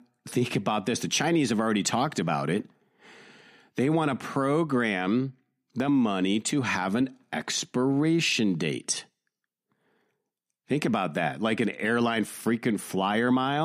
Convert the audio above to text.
Think about this. The Chinese have already talked about it. They want to program the money to have an expiration date. Think about that like an airline freaking flyer